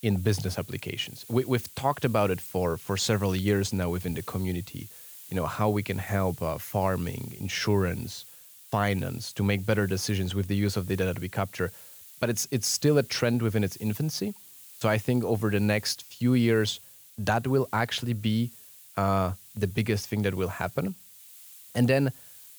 in business applications. We, we've talked about it for for several years now within the community you know, how we can help uh, farming, insurance, finance to make better decisions with the use of the data that we capture. but it's, it's still a trend within its infancy. so i think over the next few years, that will actually be uh, the biggest thing that will happen. and then